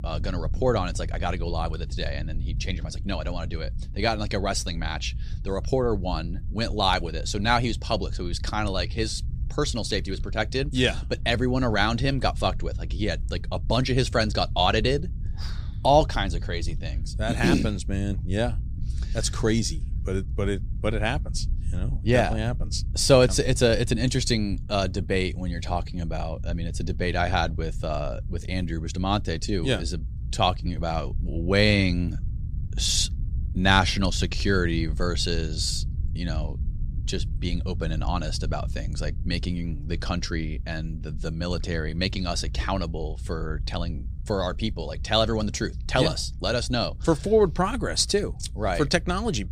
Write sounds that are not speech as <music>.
uh, going to report on it, it's like, I got to go live with it today. And then he changed his mind. He's like, no, I don't want to do it. They got in like a wrestling match. The reporter won, went live with it. So now he was public. So he was kind of like, his personal safety was protected. Yeah. But everyone around him got fucked with. Like he had, like a bunch of his friends got audited. All kinds of crazy things. That <clears> happens, <throat> man. Yeah that's crazy but it but it but it happens you know it yeah. definitely happens so it's I'm it's a it's an interesting uh debate when you're talking about i mean it's a debate i had with uh with andrew bustamante too yeah. is uh, talking about weighing s- national security versus you know just being open and honest about things like making the country and the, the military making us accountable for telling for our people, like tell everyone the truth. Tell yeah. us, let us know for forward progress too, right? For technology